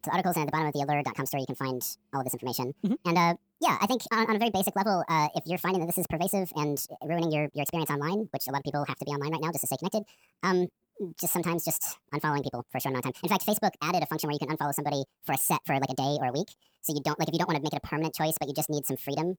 to the articles and at the bottom of the allure.com story you can find all of this information mm-hmm. and uh yeah i think on on a very basic level uh if you're finding that this is pervasive and ruining your your experience online which a lot of people have to be online right now just to stay connected um just sometimes just Unfollowing people for a short amount of time. In fact, Facebook added a function where you can unfollow somebody for a set, for like a day or a week, so you don't like if you don't want to make it a permanent choice, but you just need some freedom